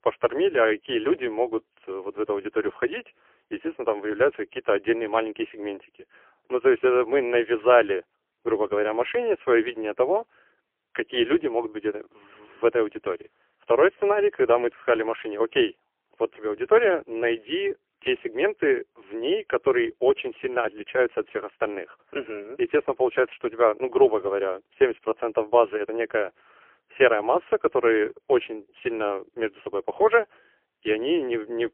поштормили, а какие люди могут вот в эту аудиторию входить, естественно там выявляются какие-то отдельные маленькие сегментики. Ну то есть это мы навязали грубо говоря, машине, свое видение того, какие люди могут быть в этой аудитории. Второй сценарий, когда мы искали машине, окей, вот тебе аудитория, найди те сегменты в ней, которые очень сильно отличаются от всех остальных. Uh-huh. Естественно, получается, что у тебя, ну, грубо говоря, 70% базы это некая серая масса, которые очень сильно между собой похожи, и они не, не